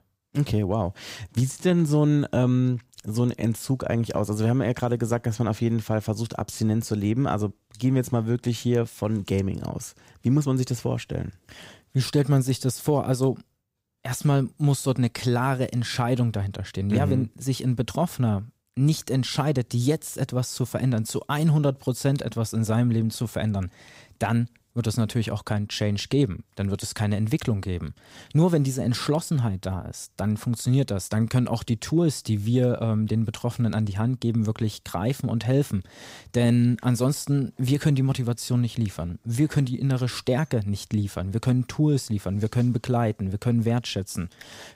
Okay, wow. Wie sieht denn so ein, ähm, so ein Entzug eigentlich aus? Also wir haben ja gerade gesagt, dass man auf jeden Fall versucht abstinent zu leben. Also gehen wir jetzt mal wirklich hier von Gaming aus. Wie muss man sich das vorstellen? Wie stellt man sich das vor? Also erstmal muss dort eine klare Entscheidung dahinter stehen. Ja, mhm. wenn sich ein Betroffener nicht entscheidet, jetzt etwas zu verändern, zu 100 Prozent etwas in seinem Leben zu verändern, dann wird es natürlich auch keinen Change geben, dann wird es keine Entwicklung geben. Nur wenn diese Entschlossenheit da ist, dann funktioniert das, dann können auch die Tools, die wir ähm, den Betroffenen an die Hand geben, wirklich greifen und helfen. Denn ansonsten, wir können die Motivation nicht liefern, wir können die innere Stärke nicht liefern, wir können Tools liefern, wir können begleiten, wir können wertschätzen,